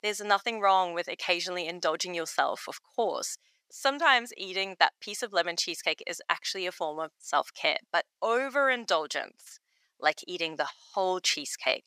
nothing wrong with occasionally indulging yourself, of course. Sometimes eating that piece of lemon cheesecake is actually a form of self care, but overindulgence, like eating the whole